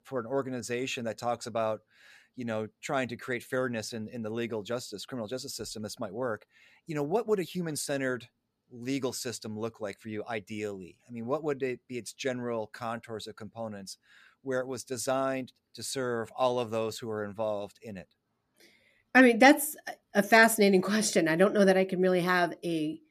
for an organization that talks about you know trying to create fairness in in the legal justice criminal justice system, this might work. You know, what would a human centered legal system look like for you, ideally? I mean, what would it be? Its general contours of components where it was designed to serve all of those who are involved in it. I mean, that's a fascinating question. I don't know that I can really have a